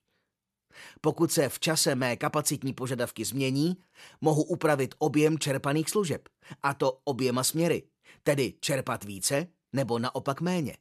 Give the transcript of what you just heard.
Pokud se v čase mé kapacitní požadavky změní, mohu upravit objem čerpaných služeb a to oběma směry tedy čerpat více, nebo naopak méně.